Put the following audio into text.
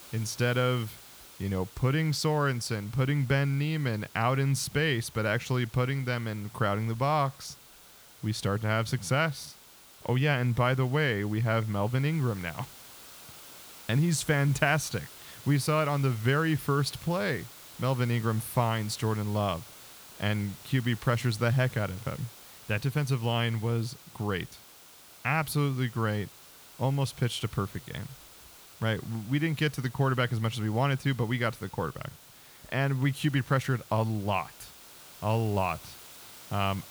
instead of you know putting Sorensen, putting Ben Neiman out in space, but actually putting them and crowding the box, we start to have success. Oh yeah, and by the way, we have Melvin Ingram now. and he's fantastic we saw it on the very first play melvin ingram finds jordan love and qb pressures the heck out of him that defensive line was great absolutely great almost pitched a perfect game right we didn't get to the quarterback as much as we wanted to but we got to the quarterback and we qb pressured a lot a lot um,